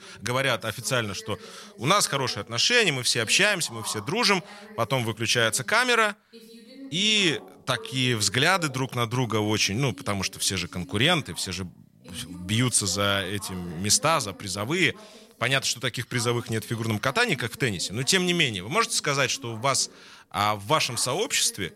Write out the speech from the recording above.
говорят официально, что у нас хорошие отношения, мы все общаемся, мы все дружим, потом выключается камера, и такие взгляды друг на друга очень, ну, потому что все же конкуренты, все же бьются за эти места, за призовые. Понятно, что таких призовых нет в фигурном катании, как в теннисе, но тем не менее, вы можете сказать, что у вас, а в вашем сообществе,